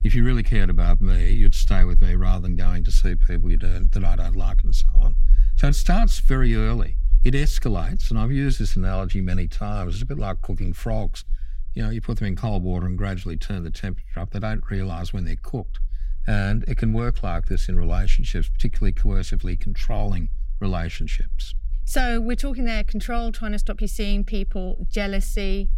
If you really cared about me, you'd stay with me rather than going to see people you don't, that I don't like and so on. So it starts very early. It escalates, and I've used this analogy many times. It's a bit like cooking frogs. You know, you put them in cold water and gradually turn the temperature up. They don't realize when they're cooked. And it can work like this in relationships, particularly coercively controlling relationships. So we're talking there control, trying to stop you seeing people, jealousy,